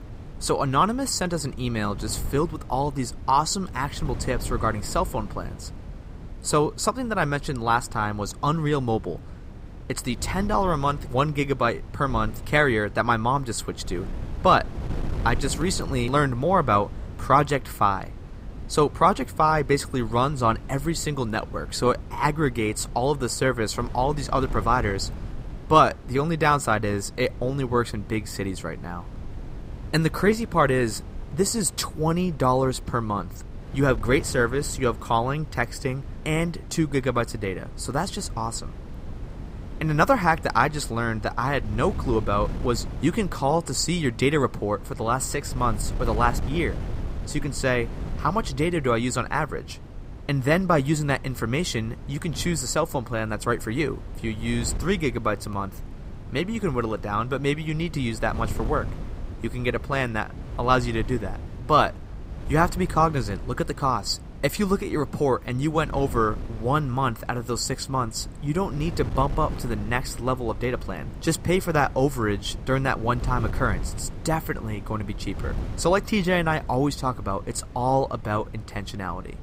So anonymous sent us an email just filled with all of these awesome actionable tips regarding cell phone plans. So something that I mentioned last time was Unreal Mobile. It's the $10 a month, one gigabyte per month carrier that my mom just switched to. But I just recently learned more about Project Fi. So Project Fi basically runs on every single network. So it aggregates all of the service from all of these other providers. But the only downside is it only works in big cities right now. And the crazy part is this is twenty dollars per month. You have great service. You have calling, texting, and two gigabytes of data. So that's just awesome. And another hack that I just learned that I had no clue about was you can call to see your data report for the last six months or the last year. So you can say how much data do I use on average, and then by using that information, you can choose the cell phone plan that's right for you. If you use three gigabytes a month, maybe you can whittle it down, but maybe you need to use that much for work. You can get a plan that allows you to do that, but. You have to be cognizant. Look at the costs. If you look at your report and you went over one month out of those six months, you don't need to bump up to the next level of data plan. Just pay for that overage during that one time occurrence. It's definitely going to be cheaper. So, like TJ and I always talk about, it's all about intentionality.